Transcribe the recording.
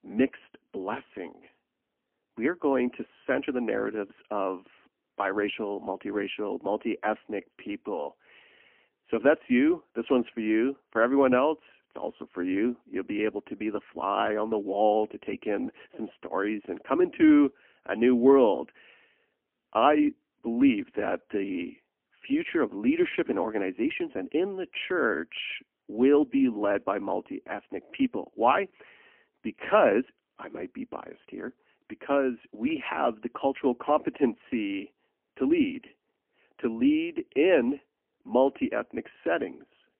Mixed Blessing. We are going to center the narratives of biracial, multiracial, multi ethnic people. So, if that's you, this one's for you. For everyone else, it's also for you. You'll be able to be the fly on the wall to take in some stories and come into a new world. I believe that the future of leadership in organizations and in the church will be led by multi ethnic people. Why? Because I might be biased here because we have the cultural competency to lead, to lead in. Multi ethnic settings.